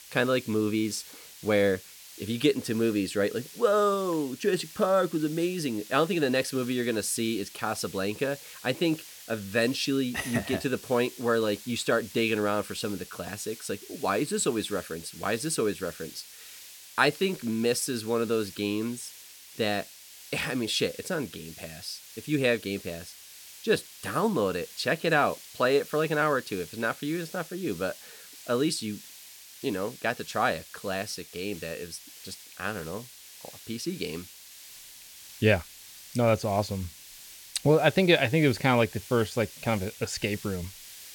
kind of like movies where if you get into movies, right? Like, whoa, Jurassic Park was amazing. I don't think the next movie you're gonna see is Casablanca. I think eventually you get to the point where like you start digging around for some of the classics. Like, why is this always referenced? Why is this always referenced? I think Miss is one of those games that, I mean, shit, it's on Game Pass. If you have Game Pass, just download it, check it out, play it for like an hour or two. If it's not for you, it's not for you. But at least you, you know, got to try a classic game that is just, I don't know, a PC game. Yeah. No, that's awesome. Well, I think it, I think it was kind of like the first, like, kind of escape room.